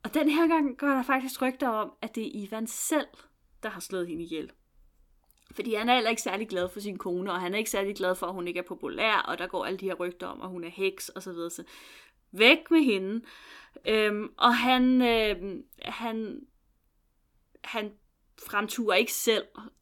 Og den her gang går der faktisk rygter om, at det er Ivan selv, der har slået hende ihjel. Fordi han er heller ikke særlig glad for sin kone, og han er ikke særlig glad for, at hun ikke er populær, og der går alle de her rygter om, at hun er heks, og så Væk med hende. Øhm, og han... Øhm, han... Han fremtuger ikke selv